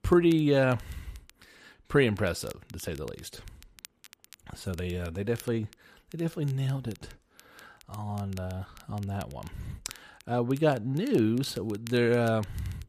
pretty uh pretty impressive to say the least. So they uh they definitely they definitely nailed it on uh on that one. Uh we got news so with their uh